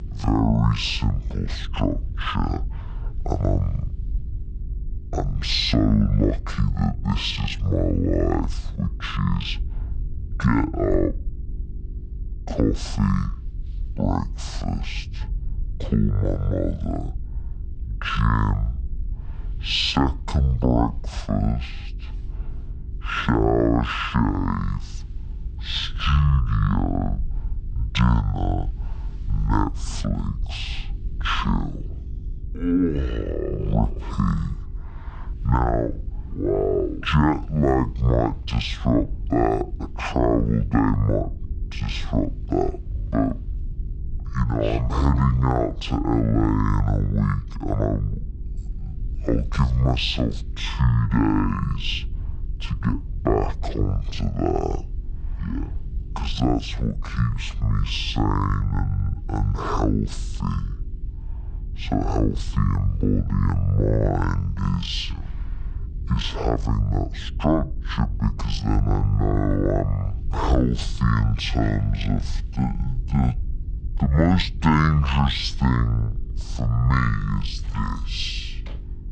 very simple structure and i'm, I'm so lucky that this is my life which is get up coffee breakfast call my mother gym second breakfast shower shave studio dinner netflix chill oh repeat now Wow. jet lag might disrupt that a travel day might disrupt that but you know disrupt. i'm heading out to la in a week and I'm, i'll give myself 2 days to get back onto that yeah because that's what keeps me sane and and healthy so healthy in body and mind is yeah. is having that structure because then i know i'm healthy in terms of the the, the most dangerous thing for me is this